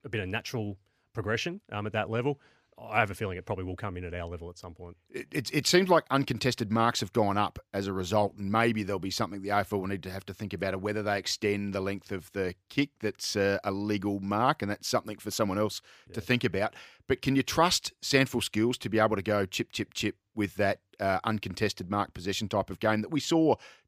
a bit of natural progression um, at that level. I have a feeling it probably will come in at our level at some point. It, it, it seems like uncontested marks have gone up as a result, and maybe there'll be something the AFL will need to have to think about or whether they extend the length of the kick that's a, a legal mark, and that's something for someone else yeah. to think about. But can you trust Sandful skills to be able to go chip, chip, chip with that uh, uncontested mark possession type of game that we saw